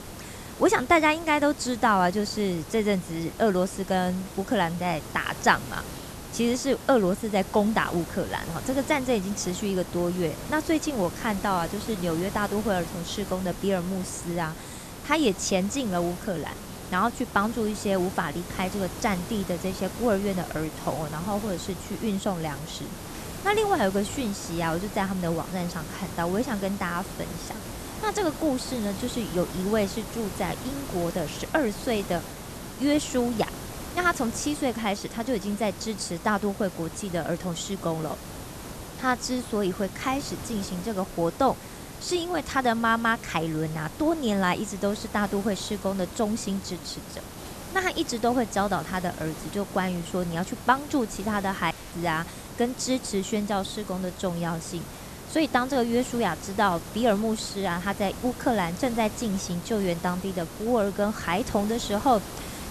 。我想大家应该都知道啊，就是这阵子俄罗斯跟乌克兰在打仗嘛。其实是俄罗斯在攻打乌克兰哈，这个战争已经持续一个多月了。那最近我看到啊，就是纽约大都会儿童施工的比尔·穆斯啊，他也前进了乌克兰，然后去帮助一些无法离开这个战地的这些孤儿院的儿童，然后或者是去运送粮食。那另外还有一个讯息啊，我就在他们的网站上看到，我也想跟大家分享。那这个故事呢，就是有一位是住在英国的十二岁的约书亚。那他从七岁开始，他就已经在支持大都会国际的儿童施工了。他之所以会开始进行这个活动，是因为他的妈妈凯伦啊，多年来一直都是大都会施工的中心支持者。那他一直都会教导他的儿子，就关于说你要去帮助其他的孩子啊，跟支持宣教施工的重要性。所以，当这个约书亚知道比尔牧师啊，他在乌克兰正在进行救援当地的孤儿跟孩童的时候